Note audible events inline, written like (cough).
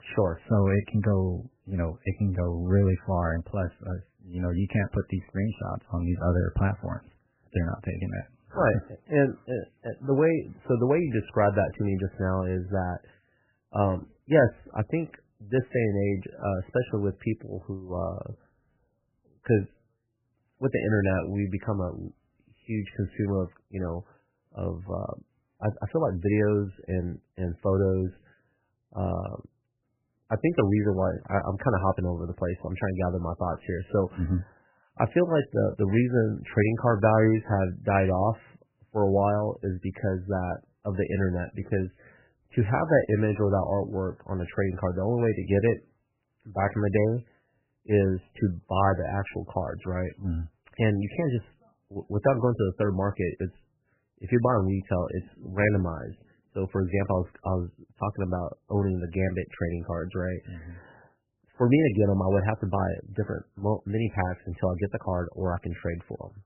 sure so it can go you know it can go really far and plus uh, you know you can't put these screenshots on these other platforms they're not taking that right (laughs) and, and, and the way so the way you described that to me just now is that um yes i think this day and age uh, especially with people who uh cuz with the internet we become a huge consumer of you know of uh I feel like videos and and photos uh, I think the reason why I, I'm kind of hopping over the place I'm trying to gather my thoughts here so mm-hmm. I feel like the the reason trading card values have died off for a while is because that of the internet because to have that image or that artwork on a trading card the only way to get it back in the day is to buy the actual cards right mm-hmm. and you can't just w- without going to the third market it's if you buy in retail, it's randomized. So, for example, I was I was talking about owning the Gambit trading cards, right? Mm-hmm. For me to get them, I would have to buy different mini packs until I get the card, or I can trade for them,